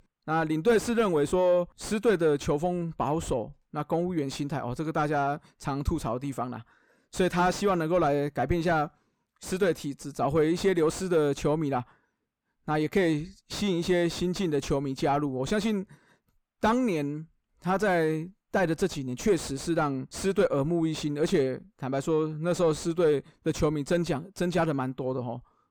。那领队是认为说，狮队的球风保守，那公务员心态哦，这个大家常吐槽的地方啦。所以他希望能够来改变一下狮队的体制，找回一些流失的球迷啦，那也可以吸引一些新进的球迷加入。我相信当年他在。带的这几年确实是让狮队耳目一新，而且坦白说，那时候狮队的球迷增长增加的蛮多的吼